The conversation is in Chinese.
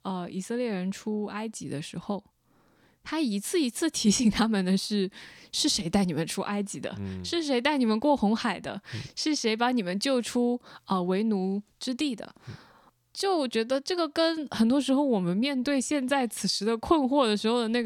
呃，以色列人出埃及的时候，他一次一次提醒他们的是：是谁带你们出埃及的？嗯、是谁带你们过红海的？是谁把你们救出啊、呃、为奴之地的？就我觉得这个跟很多时候我们面对现在此时的困惑的时候的那